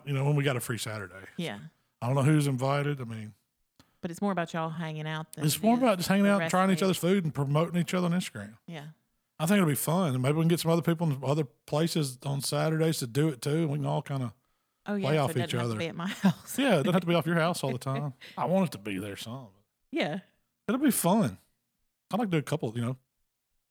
you know, when we got a free Saturday. So yeah. I don't know who's invited. I mean, but it's more about y'all hanging out. Than it's more about just hanging out, and trying days. each other's food and promoting each other on Instagram. Yeah. I think it'll be fun. And maybe we can get some other people in other places on Saturdays to do it too. And we can all kind of oh, yeah, play so off it doesn't each have other. To be at my house. yeah. It doesn't have to be off your house all the time. I want it to be there some. Yeah. It'll be fun. I'd like to do a couple, you know.